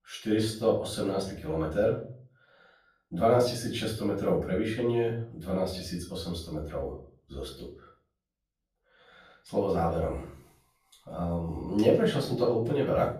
418 km, 12 600 m prevýšenie, 12 800 m zostup. Slovo záverom. Um, neprešiel som toho úplne veľa,